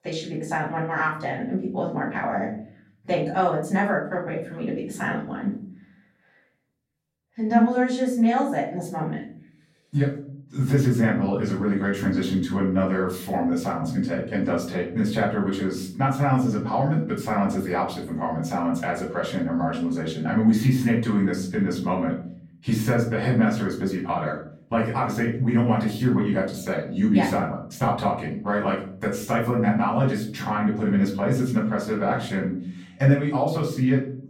they should be the silent one more often and people with more power think oh it's never appropriate for me to be the silent one and dumbledore just nails it in this moment yep this example is a really great transition to another form that silence can take and does take in this chapter, which is not silence as empowerment, but silence as the opposite of empowerment, silence as oppression or marginalization. I mean, we see Snape doing this in this moment. He says, The headmaster is busy, Potter. Like, obviously, we don't want to hear what you have to say. You be yeah. silent. Stop talking, right? Like, that's stifling that knowledge. It's trying to put him in his place. It's an oppressive action. And then we also see it